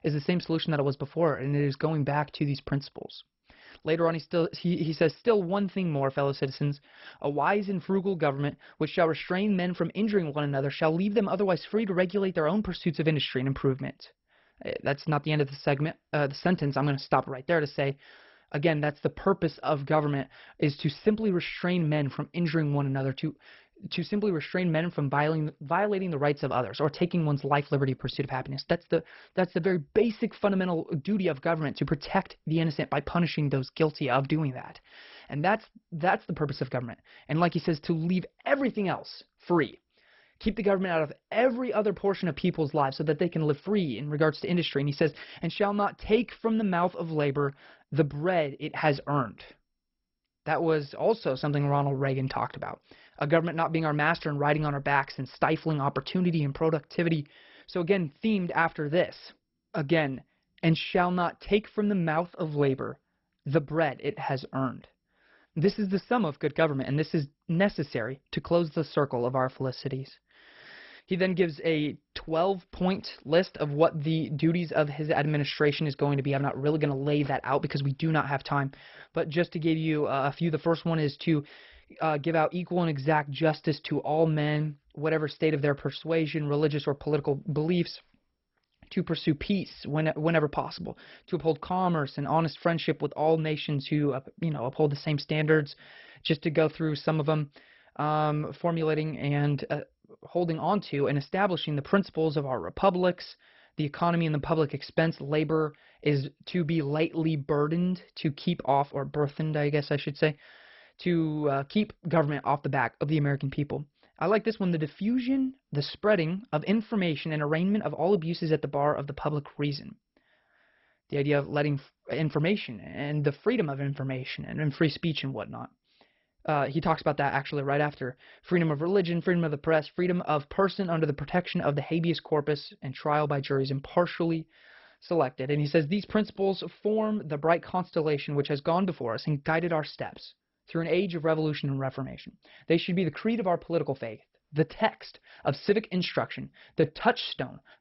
is the same solution that it was before and it is going back to these principles later on he still he, he says still one thing more fellow citizens a wise and frugal government which shall restrain men from injuring one another shall leave them otherwise free to regulate their own pursuits of industry and improvement that's not the end of the segment uh, the sentence i'm going to stop right there to say again that's the purpose of government is to simply restrain men from injuring one another to to simply restrain men from violating the rights of others or taking one's life liberty pursuit of happiness that's the that's the very basic fundamental duty of government to protect the innocent by punishing those guilty of doing that and that's that's the purpose of government and like he says to leave everything else free Keep the government out of every other portion of people's lives so that they can live free in regards to industry. And he says, and shall not take from the mouth of labor the bread it has earned. That was also something Ronald Reagan talked about. A government not being our master and riding on our backs and stifling opportunity and productivity. So again, themed after this, again, and shall not take from the mouth of labor the bread it has earned. This is the sum of good government, and this is. Necessary to close the circle of our felicities. He then gives a 12 point list of what the duties of his administration is going to be. I'm not really going to lay that out because we do not have time, but just to give you a few the first one is to uh, give out equal and exact justice to all men, whatever state of their persuasion, religious or political beliefs. To pursue peace when, whenever possible, to uphold commerce and honest friendship with all nations who uh, you know, uphold the same standards, just to go through some of them um, formulating and uh, holding on to and establishing the principles of our republics, the economy and the public expense, labor is to be lightly burdened to keep off, or burthened, I guess I should say, to uh, keep government off the back of the American people. I like this one the diffusion, the spreading of information and arraignment of all abuses at the bar of the public reason. The idea of letting f- information and the freedom of information and, and free speech and whatnot. Uh, he talks about that actually right after freedom of religion, freedom of the press, freedom of person under the protection of the habeas corpus and trial by juries impartially selected. And he says these principles form the bright constellation which has gone before us and guided our steps. Through an age of revolution and reformation, they should be the creed of our political faith, the text of civic instruction, the touchstone